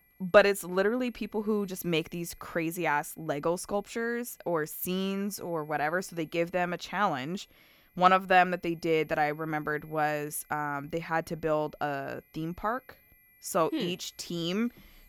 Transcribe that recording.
but it's literally people who just make these crazy ass Lego sculptures or scenes or whatever. So they give them a challenge. One of them that they did that I remembered was um, they had to build a theme park. So hmm. each team